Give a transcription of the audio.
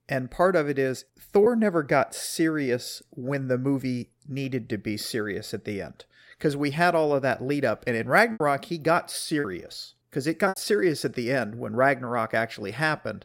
And part of it is Thor never got serious when the movie needed to be serious at the end, because we had all of that lead up. And in Ragnarok, he got serious because it got serious at the end when Ragnarok actually happened.